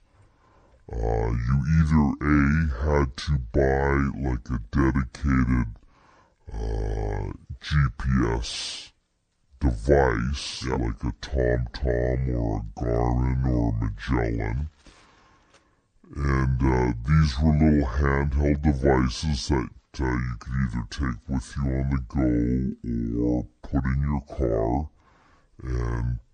uh, you either a had to buy like a dedicated uh, GPS device, yep. like a TomTom Tom or a Garmin or a Magellan, and uh, these were little handheld devices that uh, you could either take with you on the go or put in your car and